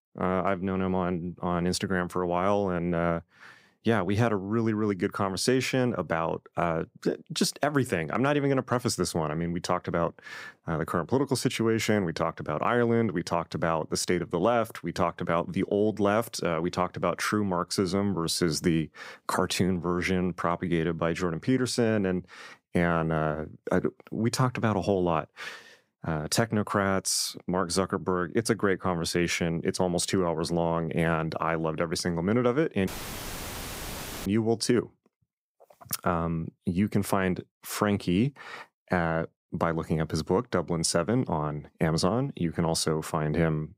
Uh, I've known him on on Instagram for a while and. Uh, yeah, we had a really, really good conversation about uh, just everything. I'm not even going to preface this one. I mean, we talked about uh, the current political situation. We talked about Ireland. We talked about the state of the left. We talked about the old left. Uh, we talked about true Marxism versus the cartoon version propagated by Jordan Peterson. And and uh, I, we talked about a whole lot. Uh, technocrats, Mark Zuckerberg. It's a great conversation. It's almost two hours long, and I loved every single minute of it. And you will too. Um, you can find Frankie at, by looking up his book, Dublin 7, on Amazon. You can also find him